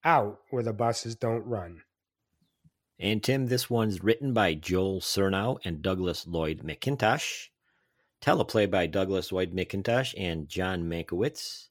out where the buses don't run and tim this one's written by joel surnow and douglas lloyd-mcintosh teleplay by Douglas White-McIntosh and John Mankiewicz,